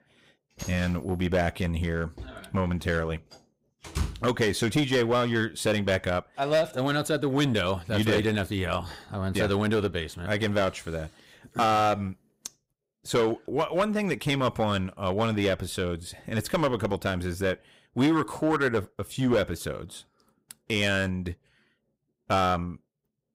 and we'll be back in here momentarily. Okay, so TJ, while you're setting back up... I left. I went outside the window. That's you why did. didn't have to yell. I went outside yeah. the window of the basement. I can vouch for that. Um, so, wh- one thing that came up on uh, one of the episodes, and it's come up a couple times, is that we recorded a, a few episodes, and... Um,